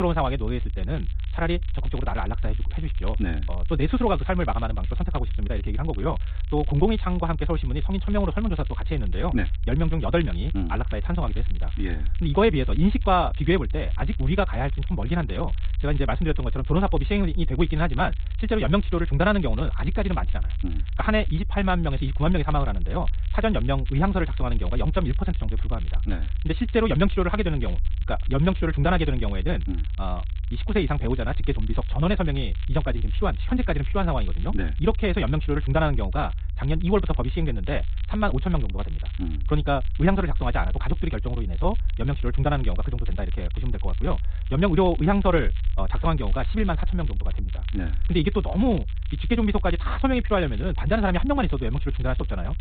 상황에 놓여있을 때는 차라리 적극적으로 나를 안락사해 주해 주십시오. 네. 어또내 스스로가 그 삶을 마감하는 방식을 선택하고 싶습니다. 이렇게 얘기를 한 거고요. 또 공공의 창과 함께 서울 신문이 성인 1000명으로 설문조사도 같이 했는데요. 네. 10명 중 8명이 음. 안락사에 찬성하기도 했습니다. 예. 근데 이거에 비해서 인식과 비교해 볼때 아직 우리가 가야 할 길은 조금 멀긴 한데요. 제가 이제 말씀드렸던 것처럼 조엄사법이 시행이 되고 있기는 하지만 실제로 연명치료를 중단하는 경우는 아직까지는 많지 않아요. 그니까한해 28만 명에서 29만 명이 사망을 하는데요. 사전 연명 의향서를 작성하는 경우가 0.1% 정도에 불과합니다. 그런데 네. 실제로 연명치료를 하게 되는 경우, 그니까 연명치료를 중단하게 되는 경우에는 음. 어, 이 19세 이상 배우자나 직계존비석 전원의 서명이 이전까지는 지금 필요한 현재까지는 필요한 상황이거든요. 네. 이렇게 해서 연명치료를 중단하는 경우가 작년 2월부터 법이 시행됐는데 3만 5천 명 정도가 됩니다. 음. 그러니까 의향서를 작성하지 않아도 가족들이 결정으로 인해서 연명치료를 중단하는 경우가 그 정도 된다 이렇게 보시면 될것 같고요. 연명의료 의향서를 작성한 경우가 11만 4천 명 정도가 됩니다. 그런데 네. 이게 또 너무 이 직계존비소까지 다 서명이 필요하려면 반대하는 사람이 한 명만 있어도 연명치료를 중단할 수 없잖아요.